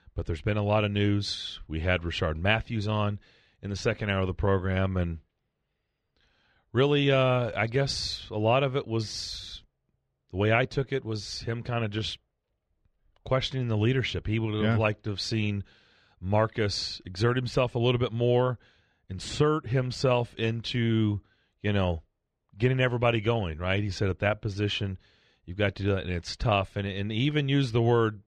but there's been a lot of news. We had Rashard Matthews on in the second hour of the program, and really, uh, I guess a lot of it was the way I took it was him kind of just questioning the leadership. He would have yeah. liked to have seen. Marcus exert himself a little bit more, insert himself into, you know, getting everybody going, right? He said at that position you've got to do that and it's tough and and even used the word